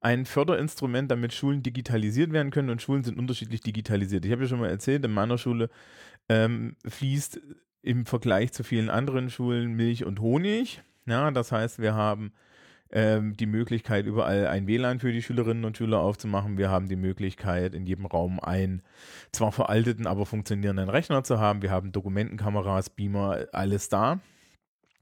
ein Förderinstrument, damit Schulen digitalisiert werden können. Und Schulen sind unterschiedlich digitalisiert. Ich habe ja schon mal erzählt, in meiner Schule fließt im Vergleich zu vielen anderen Schulen Milch und Honig. Ja, das heißt, wir haben die Möglichkeit, überall ein WLAN für die Schülerinnen und Schüler aufzumachen. Wir haben die Möglichkeit, in jedem Raum einen zwar veralteten, aber funktionierenden Rechner zu haben. Wir haben Dokumentenkameras, Beamer, alles da.